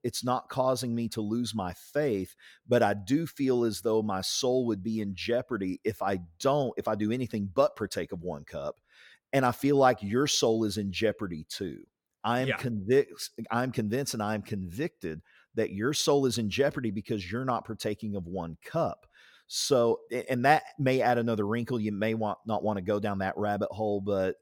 It's not causing me to lose my faith, but I do feel as though my soul would be in jeopardy if I don't if I do anything but partake of one cup. And I feel like your soul is in jeopardy too. I'm yeah. convinced I'm convinced and I'm convicted that your soul is in jeopardy because you're not partaking of one cup. So and that may add another wrinkle you may want not want to go down that rabbit hole but